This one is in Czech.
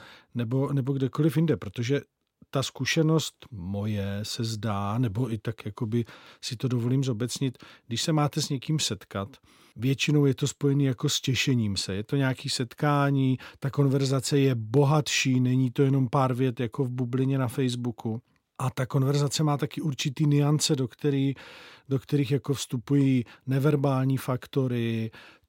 nebo, nebo kdekoliv jinde, protože ta zkušenost moje se zdá, nebo i tak jakoby si to dovolím zobecnit, když se máte s někým setkat, většinou je to spojené jako s těšením se. Je to nějaký setkání, ta konverzace je bohatší, není to jenom pár vět jako v bublině na Facebooku, a ta konverzace má taky určitý niance, do, který, do kterých jako vstupují neverbální faktory,